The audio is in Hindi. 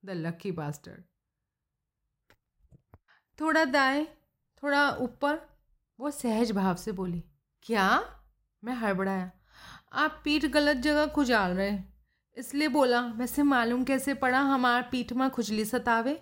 The lucky bastard. थोड़ा दाए थोड़ा ऊपर वो सहज भाव से बोली। क्या मैं हड़बड़ाया आप पीठ गलत जगह खुजाल रहे इसलिए बोला वैसे मालूम कैसे पड़ा हमारा पीठ में खुजली सतावे